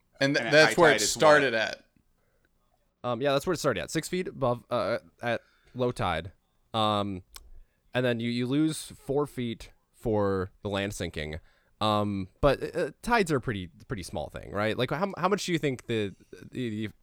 And th- that's and where it started at. Well. Um, yeah, that's where it started at. Six feet above uh, at low tide, um, and then you, you lose four feet for the land sinking. Um, but tides are a pretty pretty small thing, right? Like, how, how much do you think the, the